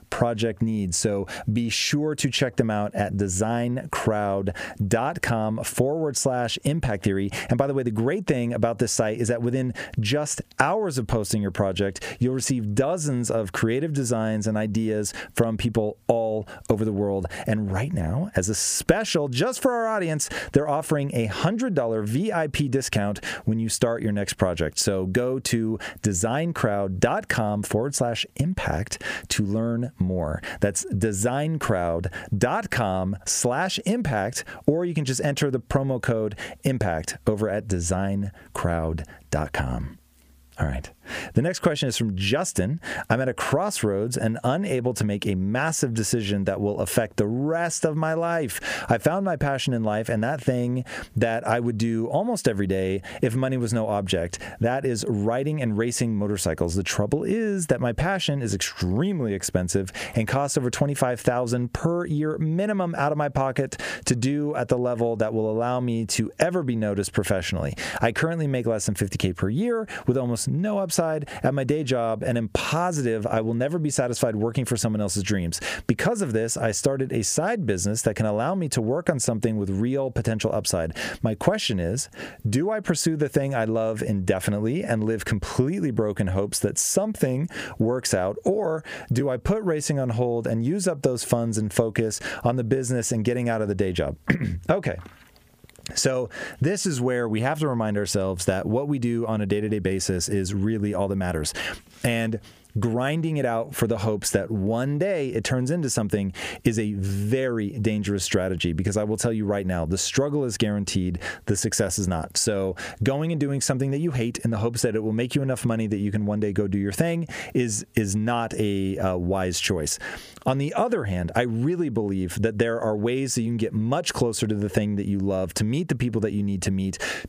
Project needs. So be sure to check them out at designcrowd.com forward slash impact theory. And by the way, the great thing about this site is that within just hours of posting your project, you'll receive dozens of creative designs and ideas from people all over. Over the world. And right now, as a special just for our audience, they're offering a $100 VIP discount when you start your next project. So go to designcrowd.com forward slash impact to learn more. That's designcrowd.com slash impact, or you can just enter the promo code impact over at designcrowd.com. All right. The next question is from Justin. I'm at a crossroads and unable to make a massive decision that will affect the rest of my life. I found my passion in life and that thing that I would do almost every day if money was no object. That is riding and racing motorcycles. The trouble is that my passion is extremely expensive and costs over 25,000 per year minimum out of my pocket to do at the level that will allow me to ever be noticed professionally. I currently make less than 50k per year with almost no upside at my day job and am positive i will never be satisfied working for someone else's dreams because of this i started a side business that can allow me to work on something with real potential upside my question is do i pursue the thing i love indefinitely and live completely broken hopes that something works out or do i put racing on hold and use up those funds and focus on the business and getting out of the day job okay so this is where we have to remind ourselves that what we do on a day-to-day basis is really all that matters. And grinding it out for the hopes that one day it turns into something is a very dangerous strategy because I will tell you right now, the struggle is guaranteed, the success is not. So going and doing something that you hate in the hopes that it will make you enough money that you can one day go do your thing is is not a uh, wise choice. On the other hand, I really believe that there are ways that you can get much closer to the thing that you love, to meet the people that you need to meet,